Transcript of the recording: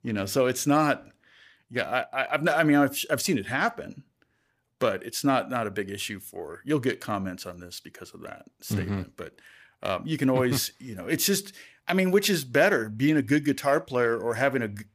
You know, so it's not. Yeah, I, I've not, I mean, I've I've seen it happen, but it's not not a big issue for. You'll get comments on this because of that statement, mm-hmm. but um, you can always, you know, it's just. I mean, which is better, being a good guitar player or having a,